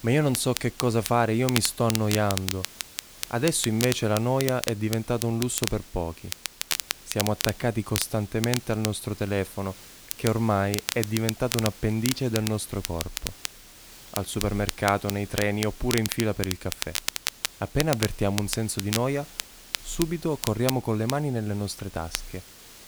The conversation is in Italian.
Ma io non so che cosa fare, io mi sto annoiando. Adesso invece la noia è diventata un lusso per pochi. Siamo attaccati costantemente al nostro telefono, che ormai è diventato un appendice del nostro corpo, al supermercato, nei treni oppure in fila per il caffè. Appena avvertiamo un senso di noia, subito corriamo con le mani nelle nostre tasche